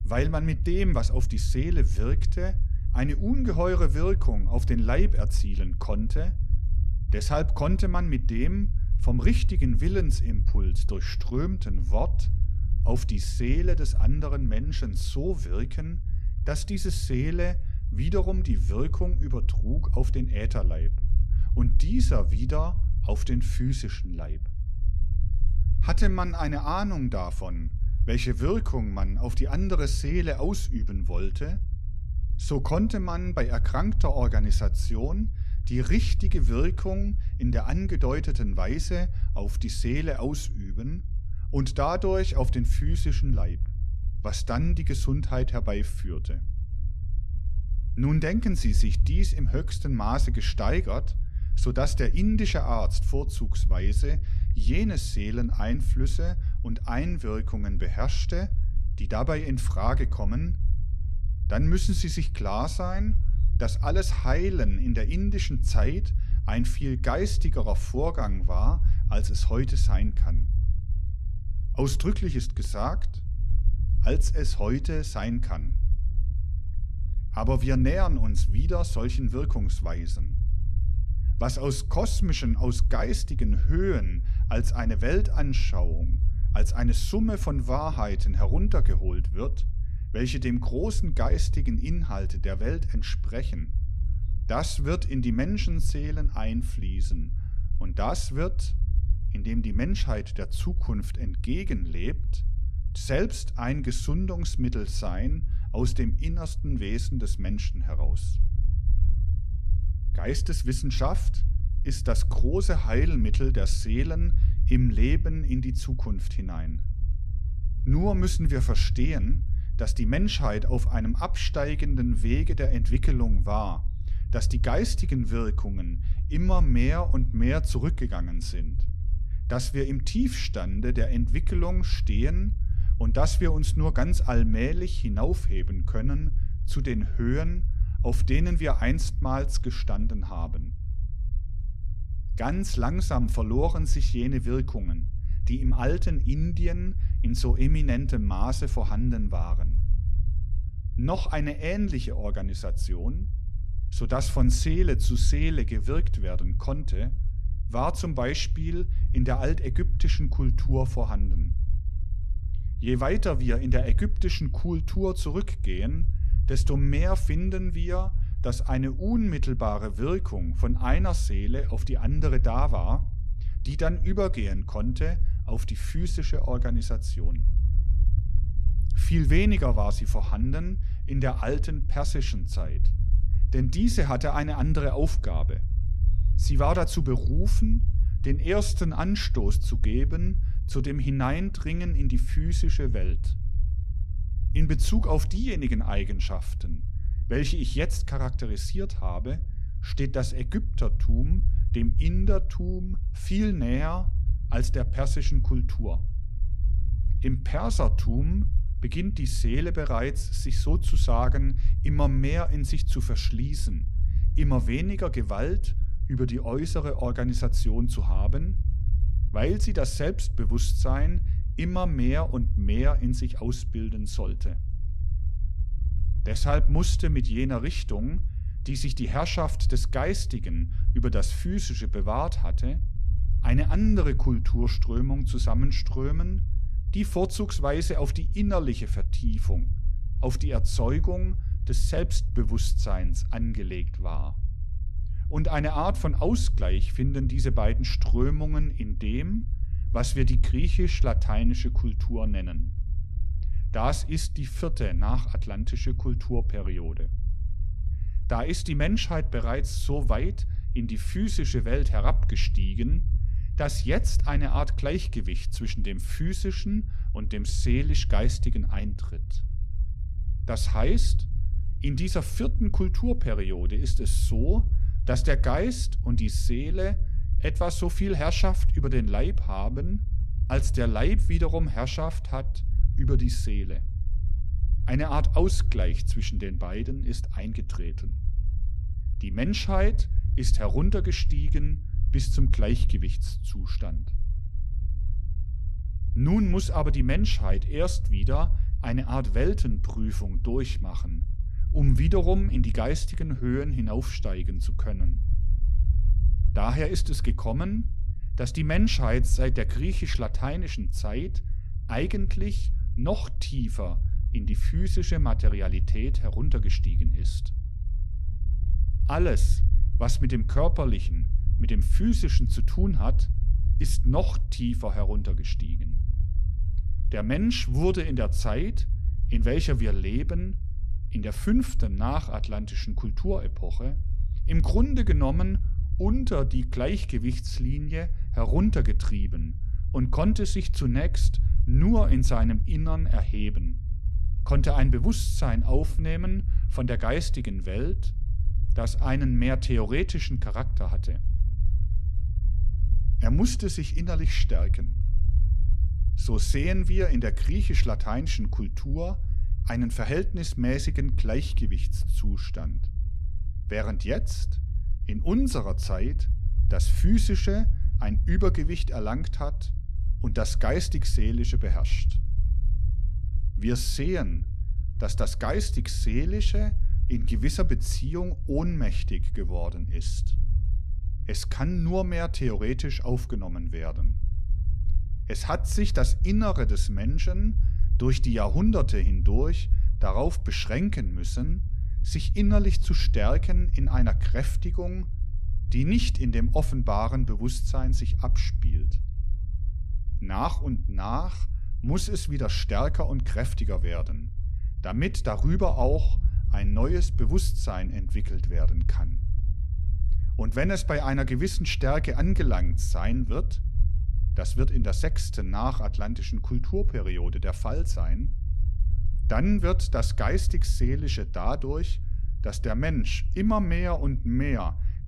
Weil man mit dem, was auf die Seele wirkte, eine ungeheure Wirkung auf den Leib erzielen konnte, deshalb konnte man mit dem vom richtigen Willensimpuls durchströmten Wort auf die Seele des anderen Menschen so wirken, dass diese Seele wiederum die Wirkung übertrug auf den Ätherleib und dieser wieder auf den physischen Leib. Hatte man eine Ahnung davon, welche Wirkung man auf die andere Seele ausüben wollte, so konnte man bei erkrankter Organisation die richtige Wirkung in der angedeuteten Weise auf die Seele ausüben und dadurch auf den physischen Leib, was dann die Gesundheit herbeiführte. Nun denken Sie sich dies im höchsten Maße gesteigert, so dass der indische Arzt vorzugsweise jene Seeleneinflüsse und Einwirkungen beherrschte, die dabei in Frage kommen, dann müssen Sie sich klar sein, dass alles Heilen in der indischen Zeit ein viel geistigerer Vorgang war, als es heute sein kann. Ausdrücklich ist gesagt, als es heute sein kann. Aber wir nähern uns wieder solchen Wirkungsweisen was aus kosmischen, aus geistigen Höhen als eine Weltanschauung, als eine Summe von Wahrheiten heruntergeholt wird, welche dem großen geistigen Inhalte der Welt entsprechen, das wird in die Menschenseelen einfließen, und das wird, indem die Menschheit der Zukunft entgegenlebt, selbst ein Gesundungsmittel sein aus dem innersten Wesen des Menschen heraus. Geisteswissenschaft ist das große Heilmittel der Seelen im Leben in die Zukunft hinein. Nur müssen wir verstehen, dass die Menschheit auf einem absteigenden Wege der Entwicklung war, dass die geistigen Wirkungen immer mehr und mehr zurückgegangen sind, dass wir im Tiefstande der Entwicklung stehen und dass wir uns nur ganz allmählich hinaufheben können zu den Höhen, auf denen wir einstmals gestanden haben. Ganz langsam verloren sich jene Wirkungen, die im alten Indien in so eminentem Maße vorhanden waren. Noch eine ähnliche Organisation, so dass von Seele zu Seele gewirkt werden konnte, war zum Beispiel in der altägyptischen Kultur vorhanden. Je weiter wir in der ägyptischen Kultur zurückgehen, desto mehr finden wir, dass eine unmittelbare Wirkung von einer Seele auf die andere da war, die dann übergehen konnte auf die physische Organisation. Viel weniger war sie vorhanden in der alten persischen Zeit, denn diese hatte eine andere Aufgabe. Sie war dazu berufen, den ersten Anstoß zu geben zu dem Hineindringen in die physische Welt. In Bezug auf diejenigen Eigenschaften, welche ich jetzt charakterisiert habe, steht das Ägyptertum dem Indertum viel näher als der persischen Kultur. Im Persertum beginnt die Seele bereits, sich sozusagen immer mehr in sich zu verschließen, immer weniger Gewalt über die äußere Organisation zu haben, weil sie das Selbstbewusstsein Immer mehr und mehr in sich ausbilden sollte. Deshalb musste mit jener Richtung, die sich die Herrschaft des Geistigen über das Physische bewahrt hatte, eine andere Kulturströmung zusammenströmen, die vorzugsweise auf die innerliche Vertiefung, auf die Erzeugung des Selbstbewusstseins angelegt war. Und eine Art von Ausgleich finden diese beiden Strömungen in dem, was wir die griechisch-lateinische Kultur nennen. Das ist die vierte nachatlantische Kulturperiode. Da ist die Menschheit bereits so weit in die physische Welt herabgestiegen, dass jetzt eine Art Gleichgewicht zwischen dem physischen und dem seelisch-geistigen eintritt. Das heißt, in dieser vierten Kulturperiode ist es so, dass der Geist und die Seele etwas so viel Herrschaft über den Leib haben, als der Leib wiederum Herrschaft hat über die Seele. Eine Art Ausgleich zwischen den beiden ist eingetreten. Die Menschheit ist heruntergestiegen bis zum Gleichgewichtszustand. Nun muss aber die Menschheit erst wieder eine Art Weltenprüfung durchmachen, um wiederum in die geistigen Höhen hinaufsteigen zu können. Daher ist es gekommen, dass die Menschheit seit der griechisch-lateinischen Zeit eigentlich noch tiefer in die physische Materialität heruntergestiegen ist. Alles, was mit dem Körperlichen, mit dem Physischen zu tun hat, ist noch tiefer heruntergestiegen. Der Mensch wurde in der Zeit, in welcher wir leben, in der fünften nachatlantischen Kulturepoche, im Grunde genommen, unter die Gleichgewichtslinie heruntergetrieben und konnte sich zunächst nur in seinem Innern erheben, konnte ein Bewusstsein aufnehmen von der geistigen Welt, das einen mehr theoretischen Charakter hatte. Er musste sich innerlich stärken. So sehen wir in der griechisch-lateinischen Kultur einen verhältnismäßigen Gleichgewichtszustand. Während jetzt, in unserer Zeit das Physische ein Übergewicht erlangt hat und das Geistig-Seelische beherrscht. Wir sehen, dass das Geistig-Seelische in gewisser Beziehung ohnmächtig geworden ist. Es kann nur mehr theoretisch aufgenommen werden. Es hat sich das Innere des Menschen durch die Jahrhunderte hindurch darauf beschränken müssen, sich innerlich zu stärken in einer Kräftigung, die nicht in dem offenbaren Bewusstsein sich abspielt. Nach und nach muss es wieder stärker und kräftiger werden, damit darüber auch ein neues Bewusstsein entwickelt werden kann. Und wenn es bei einer gewissen Stärke angelangt sein wird, das wird in der sechsten nachatlantischen Kulturperiode der Fall sein, dann wird das geistig-seelische dadurch, dass der Mensch immer mehr und mehr